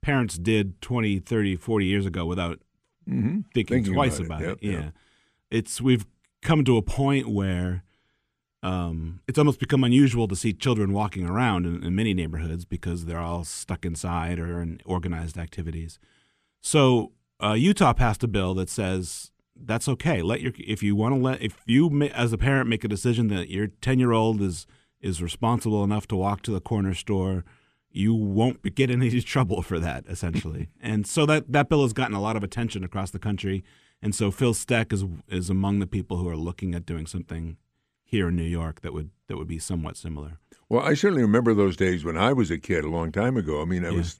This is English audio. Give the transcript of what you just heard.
parents did 20 30 40 years ago without mm-hmm. thinking, thinking twice about, about it, about it. it yeah. yeah it's we've come to a point where um, it's almost become unusual to see children walking around in, in many neighborhoods because they're all stuck inside or in organized activities so uh, Utah passed a bill that says that's okay let your if you want to let if you may, as a parent make a decision that your 10 year old is is responsible enough to walk to the corner store, you won't get in any trouble for that essentially and so that that bill has gotten a lot of attention across the country and so Phil Steck is is among the people who are looking at doing something here in New York that would that would be somewhat similar well i certainly remember those days when i was a kid a long time ago i mean it yeah. was